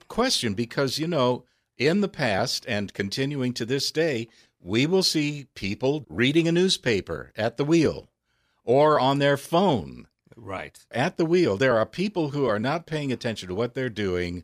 question because, you know, in the past and continuing to this day, we will see people reading a newspaper at the wheel or on their phone. Right. At the wheel. There are people who are not paying attention to what they're doing,